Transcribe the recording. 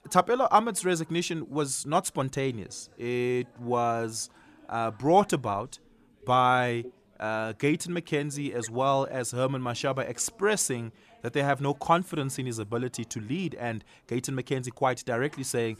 Tapelo Ahmed's resignation was not spontaneous. It was uh, brought about by. Uh, gayton mckenzie as well as herman mashaba expressing that they have no confidence in his ability to lead and gayton mckenzie quite directly saying